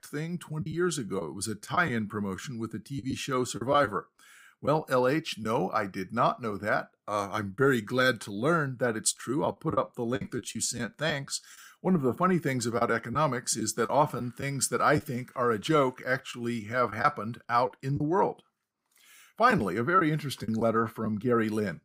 thing 20 years ago? It was a tie-in promotion with the TV show Survivor. Well, LH, no, I did not know that. Uh, I'm very glad to learn that it's true. I'll put up the link that you sent. Thanks. One of the funny things about economics is that often things that I think are a joke actually have happened out in the world. Finally, a very interesting letter from Gary Lynn.